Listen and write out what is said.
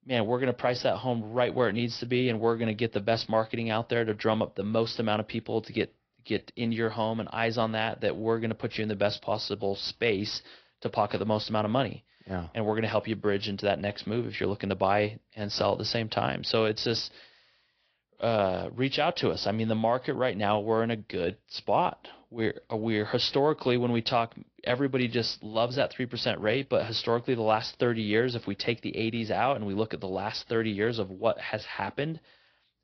Man, we're going to price that home right where it needs to be and we're going to get the best marketing out there to drum up the most amount of people to get get in your home and eyes on that that we're going to put you in the best possible space to pocket the most amount of money. Yeah. And we're going to help you bridge into that next move if you're looking to buy and sell at the same time. So it's just uh, reach out to us. I mean, the market right now—we're in a good spot. We're we're historically, when we talk, everybody just loves that three percent rate. But historically, the last thirty years—if we take the eighties out and we look at the last thirty years of what has